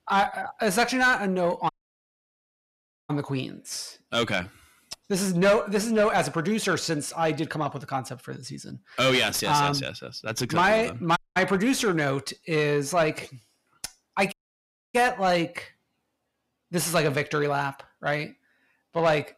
I, it's actually not a note on the queens. Okay, this is no This is note as a producer since I did come up with a concept for the season. Oh yes, yes, um, yes, yes, yes. That's a good one. My my producer note is like, I get like, this is like a victory lap, right? But like,